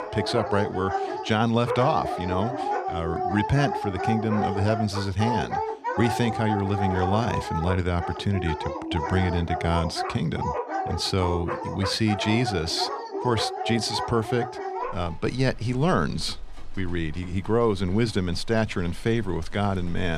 picks up right where John left off, you know, uh, repent for the kingdom of the heavens is at hand. Rethink how you're living your life in light of the opportunity to, to bring it into God's kingdom. And so we see Jesus, of course, Jesus is perfect, uh, but yet he learns, we read. He, he grows in wisdom and stature and in favor with God and